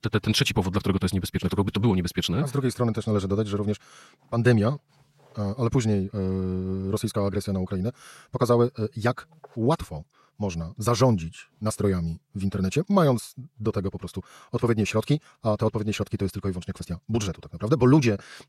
te, te, ten trzeci powód, dla którego to jest niebezpieczne tylko by to było niebezpieczne. A Z drugiej strony też należy dodać, że również pandemia. Ale później e, rosyjska agresja na Ukrainę pokazały, e, jak łatwo można zarządzić nastrojami. W internecie, mając do tego po prostu odpowiednie środki, a te odpowiednie środki to jest tylko i wyłącznie kwestia budżetu tak naprawdę, bo ludzie